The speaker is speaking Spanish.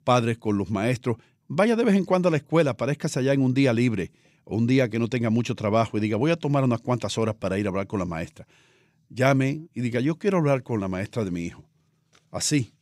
padres con los maestros. Vaya de vez en cuando a la escuela, parezca allá en un día libre. O un día que no tenga mucho trabajo y diga, voy a tomar unas cuantas horas para ir a hablar con la maestra. Llame y diga, yo quiero hablar con la maestra de mi hijo. Así,